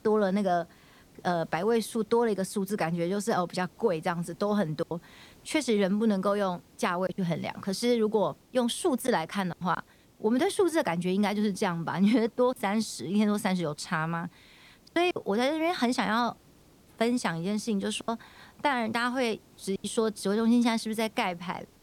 多了那个。呃，百位数多了一个数字，感觉就是哦比较贵这样子，多很多。确实，人不能够用价位去衡量，可是如果用数字来看的话，我们对数字的感觉应该就是这样吧？你觉得多三十，一天多三十有差吗？所以我在这边很想要分享一件事情，就是说，当然大家会质疑说，指挥中心现在是不是在盖牌